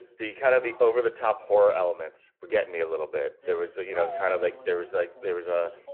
the kind of the over the top horror elements were getting me a little bit. There was, you know, kind of like there was like there was a